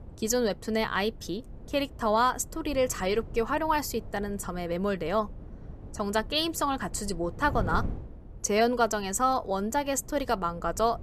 기존 웹툰의 IP, 캐릭터와 스토리를 자유롭게 활용할 수 있다는 점에 매몰되어 정작 게임성을 갖추지 못하거나 재현 과정에서 원작의 스토리가 망가져